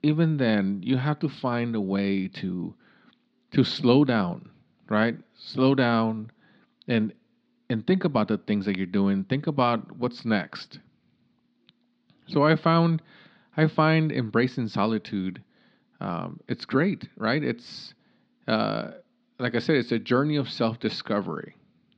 even then you have to find a way to, to slow down right slow down and, and think about the things that you're doing think about what's next so i, found, I find embracing solitude um, it's great right it's uh, like i said it's a journey of self-discovery